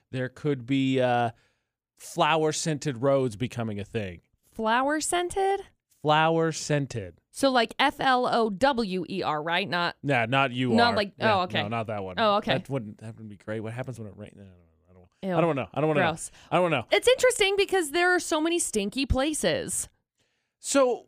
there could be uh, flower scented roads becoming a thing. Flower scented. Flower scented. So like F L O W E R, right? Not. Yeah, not U R. Not like. Yeah, oh, okay. No, not that one. Oh, okay. That wouldn't happen to be great. What happens when it rains? No, I don't, I don't, I don't know. I don't know. to I don't know. It's interesting because there are so many stinky places. So